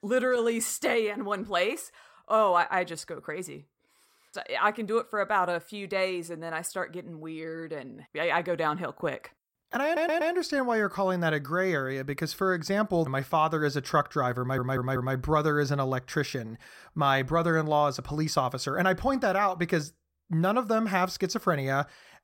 literally stay in one place, oh, I, I just go crazy. So I can do it for about a few days, and then I start getting weird, and I, I go downhill quick. And I understand why you're calling that a gray area because for example my father is a truck driver, my brother is an electrician, my brother-in-law is a police officer and I point that out because none of them have schizophrenia